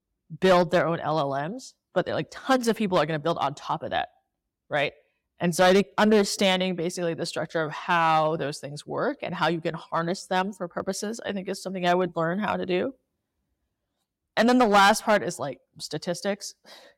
build their own LLMs. But they're, like tons of people are going to build on top of that, right? And so I think understanding basically the structure of how those things work and how you can harness them for purposes, I think, is something I would learn how to do. And then the last part is like statistics,